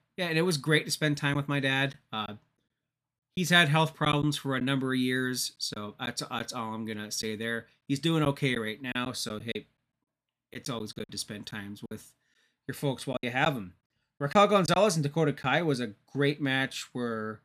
yeah, and it was great to spend time with my dad. Uh, he's had health problems for a number of years, so that's, that's all I'm going to say there. He's doing okay right now, so hey, it's always good to spend times with your folks while you have them. Raquel Gonzalez and Dakota Kai was a great match where.